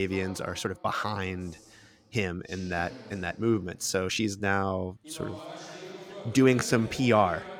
are sort of behind him in that in that movement. So she's now sort of doing some PR